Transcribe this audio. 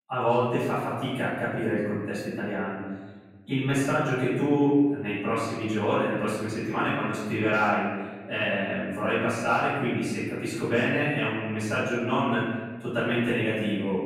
a volte fa fatica a capire il contesto italiano. Il messaggio che tu nei prossimi giorni, nelle prossime settimane, quando scriverai, eh, vorrai passare? Quindi, se capisco bene, è un messaggio non. Totalmente negativo,